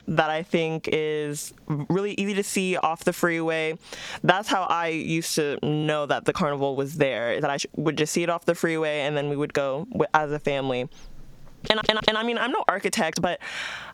that I think is really easy to see off the freeway. That's how I used to know that the carnival was there, is that I sh- would just see it off the freeway and then we would go w- as a family. And I mean, I'm no architect, but